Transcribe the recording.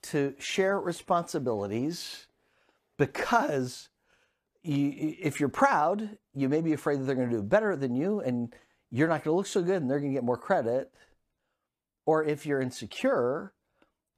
to share responsibilities because you, if you're proud, you may be afraid that they're going to do better than you and you're not going to look so good and they're going to get more credit. Or if you're insecure,